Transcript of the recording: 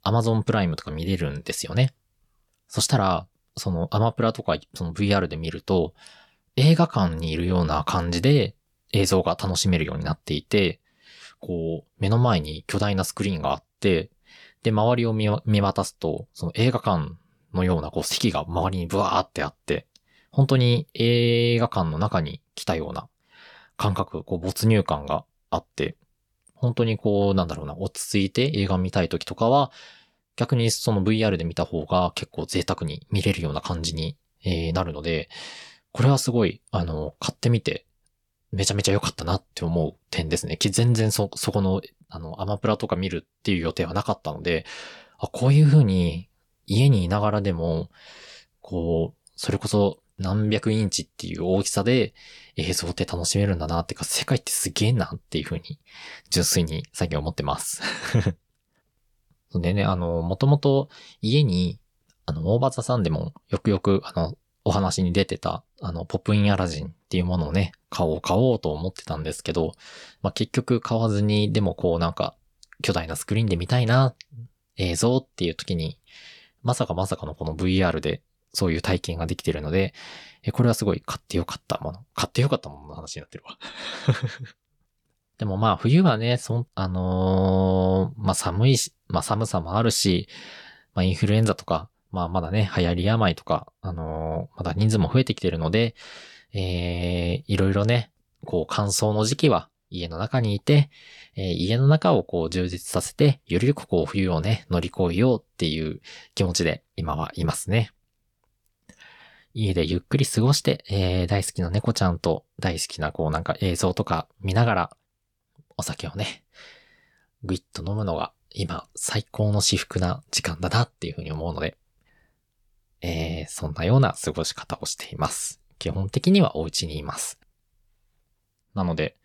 Amazon プライムとか見れるんですよね。そしたら、そのアマプラとかその VR で見ると、映画館にいるような感じで映像が楽しめるようになっていて、こう、目の前に巨大なスクリーンがあって、で、周りを見渡すと、その映画館のようなこう席が周りにブワーってあって、本当に映画館の中に来たような感覚こう、没入感があって、本当にこう、なんだろうな、落ち着いて映画見たい時とかは、逆にその VR で見た方が結構贅沢に見れるような感じになるので、これはすごい、あの、買ってみて、めちゃめちゃ良かったなって思う点ですね。全然そ、そこの、あの、アマプラとか見るっていう予定はなかったので、あこういうふうに、家にいながらでも、こう、それこそ、何百インチっていう大きさで映像って楽しめるんだなってか世界ってすげえなっていう風に純粋に最近思ってます 。でね、あの、もともと家にあの、オーバーザさんでもよくよくあの、お話に出てたあの、ポップインアラジンっていうものをね、買おう、買おうと思ってたんですけど、まあ、結局買わずにでもこうなんか、巨大なスクリーンで見たいな、映像っていう時に、まさかまさかのこの VR で、そういう体験ができてるのでえ、これはすごい買ってよかったもの。買ってよかったものの話になってるわ 。でもまあ冬はね、そんあのー、まあ寒いし、まあ寒さもあるし、まあインフルエンザとか、まあまだね、流行り病とか、あのー、まだ人数も増えてきてるので、えー、いろいろね、こう乾燥の時期は家の中にいて、えー、家の中をこう充実させて、よりよくこう冬をね、乗り越えようっていう気持ちで今はいますね。家でゆっくり過ごして、えー、大好きな猫ちゃんと大好きな、こうなんか映像とか見ながら、お酒をね、ぐいっと飲むのが、今、最高の至福な時間だなっていうふうに思うので、えー、そんなような過ごし方をしています。基本的にはお家にいます。なので